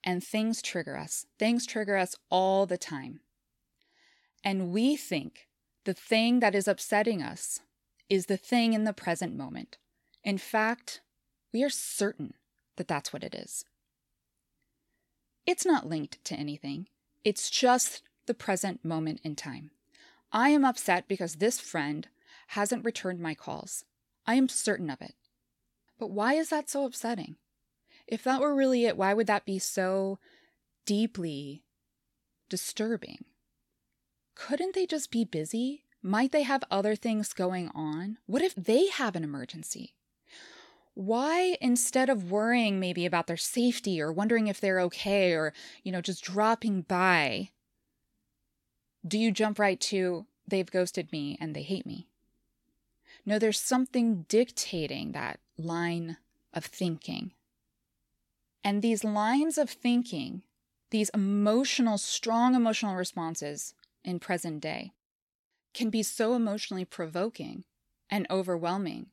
and things trigger us. Things trigger us all the time. And we think the thing that is upsetting us is the thing in the present moment. In fact, we are certain that that's what it is. It's not linked to anything, it's just the present moment in time. I am upset because this friend hasn't returned my calls. I am certain of it. But why is that so upsetting? If that were really it, why would that be so deeply disturbing? Couldn't they just be busy? Might they have other things going on? What if they have an emergency? Why instead of worrying maybe about their safety or wondering if they're okay or, you know, just dropping by, do you jump right to, they've ghosted me and they hate me? No, there's something dictating that line of thinking. And these lines of thinking, these emotional, strong emotional responses in present day can be so emotionally provoking and overwhelming